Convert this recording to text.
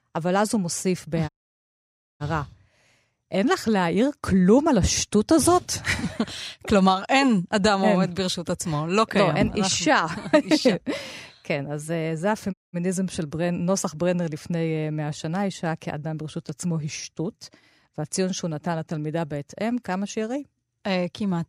אבל אז הוא מוסיף בהערה, אין לך להעיר כלום על השטות הזאת? כלומר, אין אדם עומד ברשות עצמו, לא קיים. לא, אין אישה. כן, אז זה הפמיניזם של ברנ... נוסח ברנר לפני מאה uh, שנה, אישה כאדם ברשות עצמו היא שטות. והציון שהוא נתן לתלמידה בהתאם, כמה שירי? כמעט